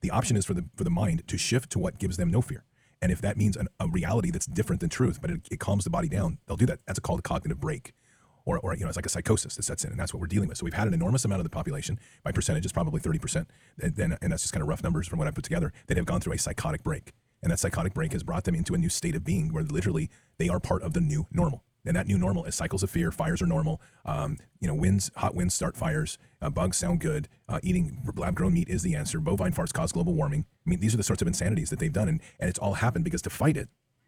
the option is for the for the mind to shift to what gives them no fear, and if that means an, a reality that's different than truth, but it it calms the body down, they'll do that. That's a called a cognitive break. Or, or, you know, it's like a psychosis that sets in, and that's what we're dealing with. So, we've had an enormous amount of the population by percentage, it's probably 30%. And, then, and that's just kind of rough numbers from what I put together that have gone through a psychotic break. And that psychotic break has brought them into a new state of being where literally they are part of the new normal. And that new normal is cycles of fear, fires are normal, um, you know, winds, hot winds start fires. Uh, bugs sound good. Uh, eating lab-grown meat is the answer. Bovine farts cause global warming. I mean, these are the sorts of insanities that they've done, and, and it's all happened because to fight it